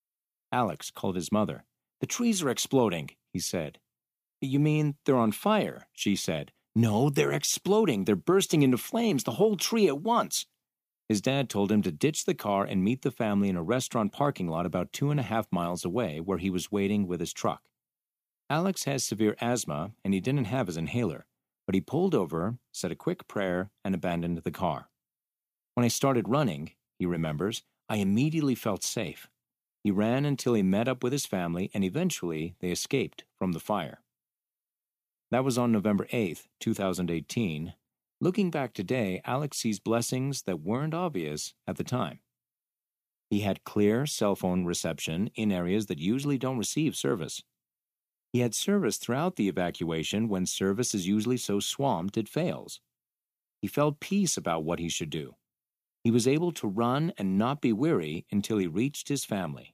Alex called his mother. The trees are exploding, he said. You mean they're on fire, she said. No, they're exploding. They're bursting into flames, the whole tree at once. His dad told him to ditch the car and meet the family in a restaurant parking lot about two and a half miles away where he was waiting with his truck. Alex has severe asthma and he didn't have his inhaler, but he pulled over, said a quick prayer, and abandoned the car. When I started running, he remembers, I immediately felt safe. He ran until he met up with his family and eventually they escaped from the fire. That was on November 8th, 2018. Looking back today, Alex sees blessings that weren't obvious at the time. He had clear cell phone reception in areas that usually don't receive service. He had service throughout the evacuation when service is usually so swamped it fails. He felt peace about what he should do. He was able to run and not be weary until he reached his family.